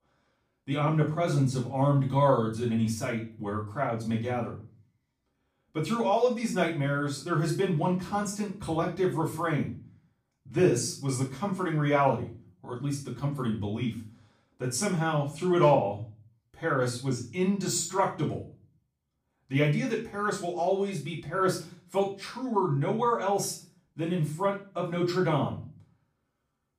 The omnipresence of armed guards at any site where crowds may gather. But through all of these nightmares, there has been one constant collective refrain. This was the comforting reality, or at least the comforting belief, that somehow through it all, Paris was indestructible. The idea that Paris will always be Paris felt truer nowhere else than in front of Notre Dame.